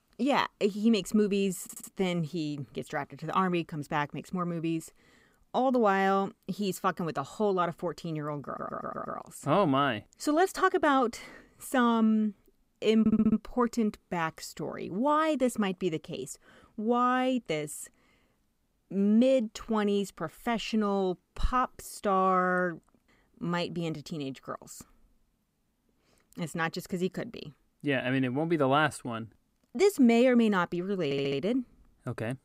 Yeah, he makes movies, then he gets drafted to the army, comes back, makes more movies. All the while, he's fucking with a whole lot of 14 year old girls. Oh, my. So let's talk about some important backstory. Why this might be the case. Why this mid 20s professional pop star might be into teenage girls. It's not just because he could be. Yeah, I mean, it won't be the last one. This may or may not be related. Okay.